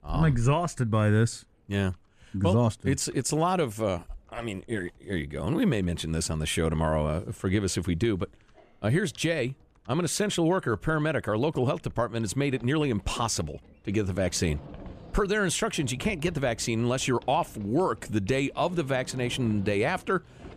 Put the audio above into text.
Um, I'm exhausted by this. Yeah. Well, exhausted. It's, it's a lot of, uh, I mean, here, here you go. And we may mention this on the show tomorrow. Uh, forgive us if we do. But uh, here's Jay I'm an essential worker, a paramedic. Our local health department has made it nearly impossible to get the vaccine. Per their instructions, you can't get the vaccine unless you're off work the day of the vaccination and the day after.